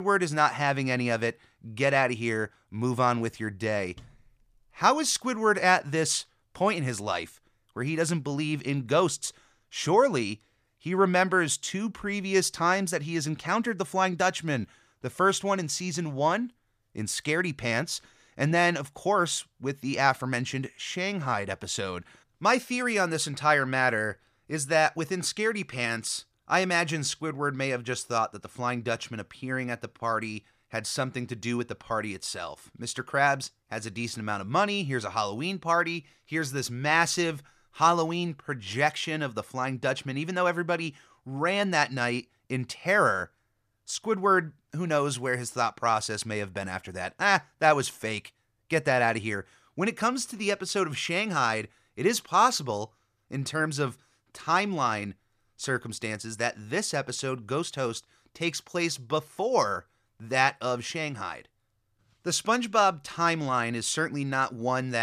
is not having any of it. Get out of here. Move on with your day. How is Squidward at this point in his life where he doesn't believe in ghosts? Surely he remembers two previous times that he has encountered the Flying Dutchman. The first one in season one, in Scaredy Pants, and then of course with the aforementioned Shanghai episode. My theory on this entire matter. Is that within Scaredy Pants? I imagine Squidward may have just thought that the Flying Dutchman appearing at the party had something to do with the party itself. Mr. Krabs has a decent amount of money. Here's a Halloween party. Here's this massive Halloween projection of the Flying Dutchman. Even though everybody ran that night in terror, Squidward, who knows where his thought process may have been after that? Ah, that was fake. Get that out of here. When it comes to the episode of Shanghai, it is possible in terms of. Timeline circumstances that this episode, Ghost Host, takes place before that of Shanghai. The SpongeBob timeline is certainly not one